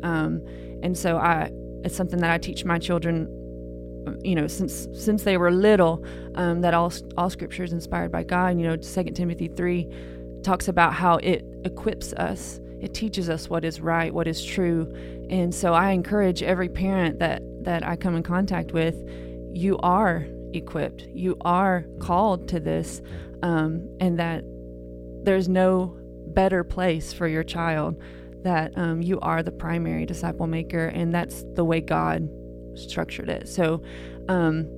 Um, and so I it's something that I teach my children, you know, since since they were little, um, that all all scripture is inspired by God. And, you know, Second Timothy three talks about how it equips us, it teaches us what is right, what is true. And so I encourage every parent that, that I come in contact with, you are equipped, you are mm-hmm. called to this. Yeah. Um, and that there's no better place for your child. That um, you are the primary disciple maker, and that's the way God structured it. So um,